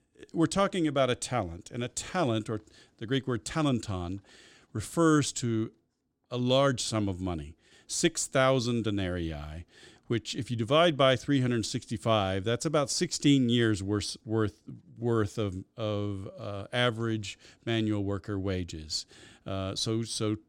we're talking about a talent, and a talent, or the Greek word talenton, refers to a large sum of money, 6,000 denarii. Which, if you divide by 365, that's about 16 years' worth worth worth of, of uh, average manual worker wages. Uh, so so tr-